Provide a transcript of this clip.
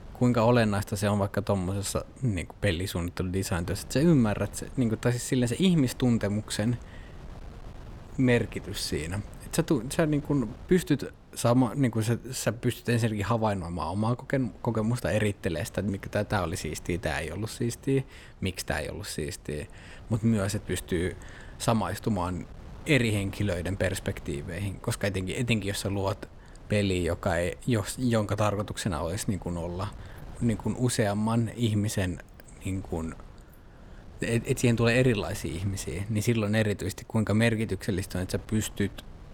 kuinka olennaista se on vaikka tuommoisessa niinku pelisuunnittelu designissa, että sä ymmärrät niinku, tai siis se ihmistuntemuksen merkitys siinä. sä, pystyt pystyt ensinnäkin havainnoimaan omaa koke- kokemusta, erittelee sitä, että mikä tämä oli siistiä, tämä ei ollut siistiä, miksi tämä ei ollut siistiä, mutta myös, että pystyy samaistumaan eri henkilöiden perspektiiveihin, koska etenkin, etenkin jos sä luot peli, jonka tarkoituksena olisi niin kun olla niin kun useamman ihmisen niin kun että et siihen tulee erilaisia ihmisiä, niin silloin erityisesti kuinka merkityksellistä on, että sä pystyt